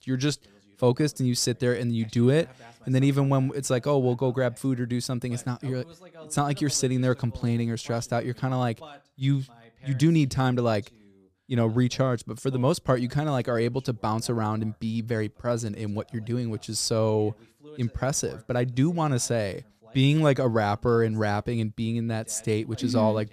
You're just focused and you sit there and you do it. And then even when it's like, "Oh, we'll go grab food or do something." It's not you're it's not like you're sitting there complaining or stressed out. You're kind of like you you do need time to like, you know, recharge, but for the most part, you kind of like are able to bounce around and be very present in what you're doing, which is so impressive. But I do want to say Being like a rapper and rapping and being in that state which Mm -hmm. is all like